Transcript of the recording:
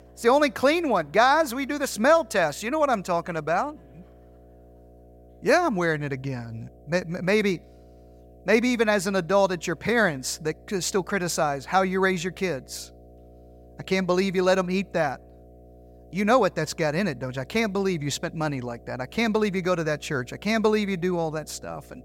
the only clean one. Guys, we do the smell test. You know what I'm talking about? Yeah, I'm wearing it again. Maybe maybe even as an adult, it's your parents that still criticize how you raise your kids. I can't believe you let them eat that. You know what that's got in it, don't you? I can't believe you spent money like that. I can't believe you go to that church. I can't believe you do all that stuff. And,